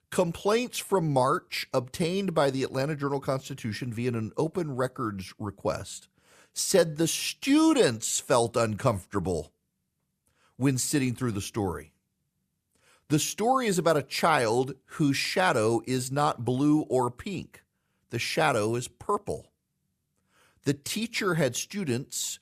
Complaints from March obtained by the Atlanta Journal Constitution via an open records request said the students felt uncomfortable when sitting through the story. The story is about a child whose shadow is not blue or pink, the shadow is purple. The teacher had students.